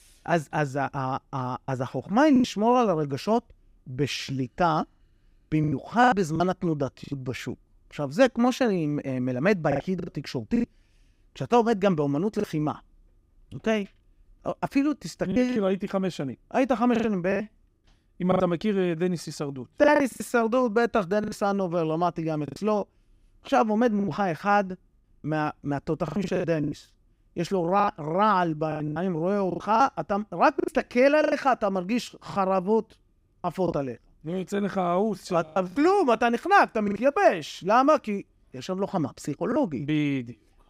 אז החוכמה היא לשמור על הרגשות בשליטה, במיוחד בזמן התנודתיות בשוק. עכשיו, זה כמו שאני מלמד ביחידו התקשורתי, כשאתה עומד גם באומנות לחימה, אוקיי? Okay. אפילו תסתכל... אני מכיר, הייתי חמש שנים. היית חמש שנים ב... אם אתה מכיר דניס הישרדות. דניס הישרדות, בטח, דניס אנובר, למדתי גם אצלו. עכשיו עומד מולך אחד מה... מהתותחים של דניס. יש לו ר... רעל בעיניים, רואה אותך, אתה רק מסתכל עליך, אתה מרגיש חרבות עפות עליך. אני אצא לך האוס. ואתה, כלום, אתה נחנק, אתה מתייבש. למה? כי יש שם לוחמה פסיכולוגית. בדיוק.